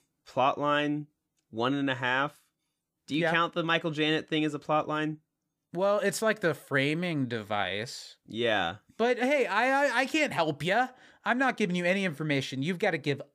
plot line one and a half. Do you yeah. count the Michael Janet thing as a plot line? Well, it's like the framing device. Yeah. But hey, I, I, I can't help you. I'm not giving you any information. You've got to give